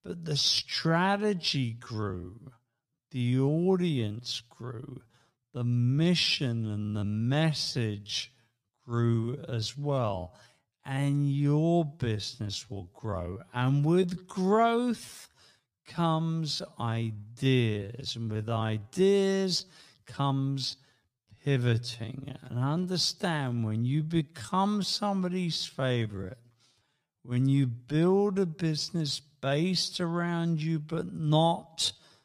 but the strategy grew. The audience grew, the mission and the message grew as well. And your business will grow. And with growth comes ideas. And with ideas comes pivoting. And understand when you become somebody's favorite, when you build a business based around you, but not